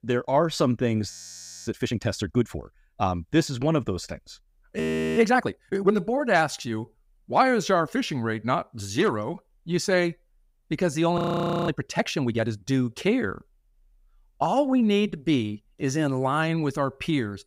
there are some things that phishing tests are good for. Um, this is one of those things. Exactly. When the board asks you, why is our phishing rate not zero? You say, because the only protection we get is due care. All we need to be is in line with our peers.